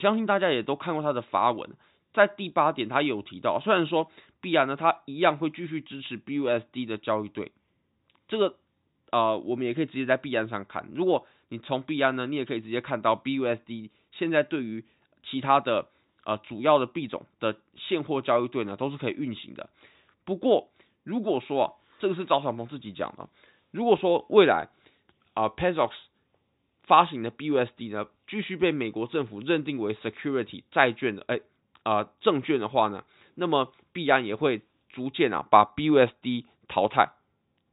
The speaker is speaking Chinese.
相信大家也都看过他的发文，在第八点他也有提到，虽然说币安呢，他一样会继续支持 BUSD 的交易对。这个啊、呃，我们也可以直接在币安上看。如果你从币安呢，你也可以直接看到 BUSD 现在对于其他的呃主要的币种的现货交易对呢，都是可以运行的。不过如果说啊，这个是赵长鹏自己讲的，如果说未来。啊、呃、，Paxos 发行的 BUSD 呢，继续被美国政府认定为 security 债券的哎啊、呃呃、证券的话呢，那么必然也会逐渐啊把 BUSD 淘汰